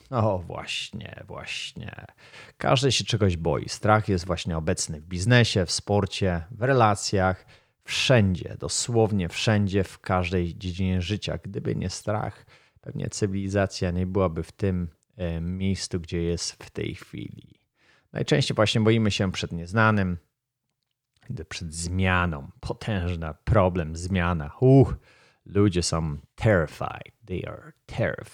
O, właśnie, właśnie. Każdy się czegoś boi. Strach jest właśnie obecny w biznesie, w sporcie, w relacjach, wszędzie, dosłownie wszędzie, w każdej dziedzinie życia. Gdyby nie strach, pewnie cywilizacja nie byłaby w tym miejscu, gdzie jest w tej chwili. Najczęściej właśnie boimy się przed nieznanym, gdy przed zmianą potężna problem zmiana. Uch. Ludzie są terrified. They are